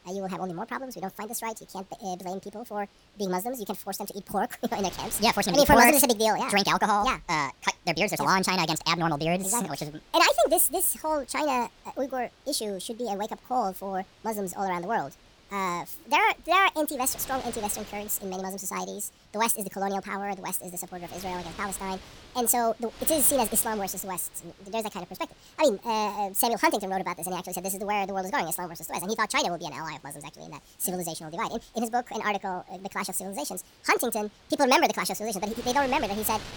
uh, you will have only more problems we don't find this right you can't b- uh, blame people for being Muslims, you can force them to eat pork, you know, in their camps. Yeah, forcing them. I to I mean, eat for pork, Muslims, it's a big deal. Yeah, drink alcohol. Yeah, uh, cut their beards. There's yeah. a law in China against abnormal beards, exactly. Which is, and I think this this whole China uh, Uyghur issue should be a wake up call for Muslims all around the world. Uh, f- there are there are anti strong anti-Western currents in many Muslim societies. The West is the colonial power. The West is the supporter of Israel against Palestine, and so the, it is seen as Islam versus the West. And there's that kind of perspective. I mean, uh, Samuel Huntington wrote about this, and he actually said this is the, where the world is going: Islam versus the West. And he thought China will be an ally of Muslims actually in that civilizational divide. in In his book, an article, uh, "The Clash of Civilizations," Huntington people remember the Clash of Civilizations, but he, he, they don't remember that he said